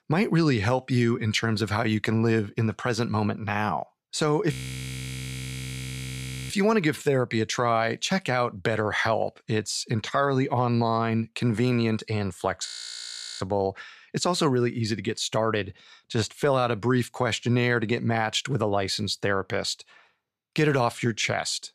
might really help you in terms of how you can live in the present moment now. So if you want to give therapy a try, check out BetterHelp. It's entirely online, convenient, and flexible. It's also really easy to get started, just fill out a brief questionnaire to get matched with a licensed therapist. Get it off your chest.